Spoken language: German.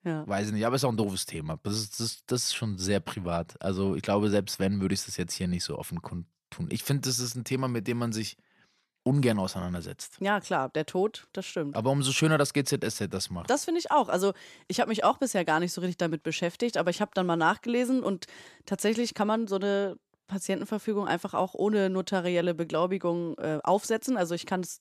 Ja. Weiß ich nicht, aber ist auch ein doofes Thema. Das ist, das, ist, das ist schon sehr privat. Also ich glaube, selbst wenn, würde ich das jetzt hier nicht so offen tun. Ich finde, das ist ein Thema, mit dem man sich. Ungern auseinandersetzt. Ja, klar, der Tod, das stimmt. Aber umso schöner, dass GZS das macht. Das finde ich auch. Also ich habe mich auch bisher gar nicht so richtig damit beschäftigt, aber ich habe dann mal nachgelesen und tatsächlich kann man so eine Patientenverfügung einfach auch ohne notarielle Beglaubigung äh, aufsetzen. Also ich kann es